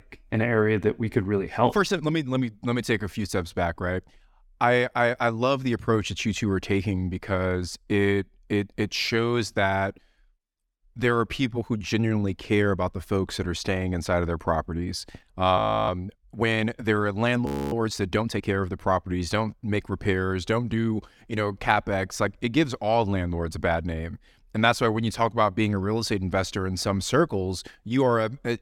an area that we could really help well, first let me let me let me take a few steps back right. I, I, I love the approach that you two are taking because it it it shows that there are people who genuinely care about the folks that are staying inside of their properties. Um, when there are landlords that don't take care of the properties, don't make repairs, don't do, you know, CapEx, like it gives all landlords a bad name. And that's why when you talk about being a real estate investor, in some circles, you are a, a,